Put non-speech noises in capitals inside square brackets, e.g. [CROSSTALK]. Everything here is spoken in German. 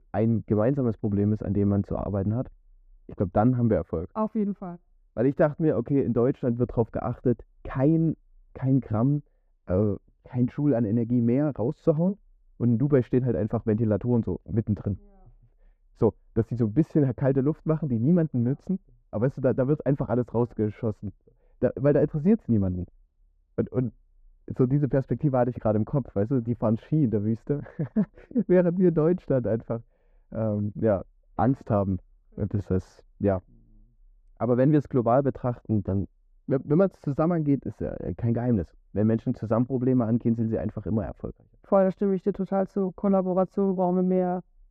ein gemeinsames Problem ist, an dem man zu arbeiten hat, ich glaube, dann haben wir Erfolg. Auf jeden Fall. Weil ich dachte mir, okay, in Deutschland wird darauf geachtet, kein, kein Gramm, äh, kein Schul an Energie mehr rauszuhauen. Und in Dubai stehen halt einfach Ventilatoren so mittendrin. Ja. So, dass die so ein bisschen kalte Luft machen, die niemanden nützen. Aber weißt du, da, da wird einfach alles rausgeschossen, da, weil da interessiert es niemanden. Und, und so diese Perspektive hatte ich gerade im Kopf, weißt du, die fahren Ski in der Wüste, [LAUGHS] während wir Deutschland einfach ähm, ja Angst haben. Und das ist ja. Aber wenn wir es global betrachten, dann, wenn man es zusammengeht, ist ja kein Geheimnis. Wenn Menschen Zusammenprobleme angehen, sind sie einfach immer erfolgreich. Voll, da stimme ich dir total zu. Kollaboration brauchen wir mehr